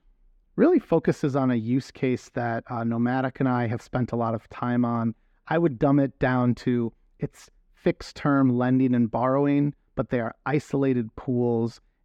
really focuses on a use case that uh, nomadic and i have spent a lot of time on i would dumb it down to its fixed term lending and borrowing but they are isolated pools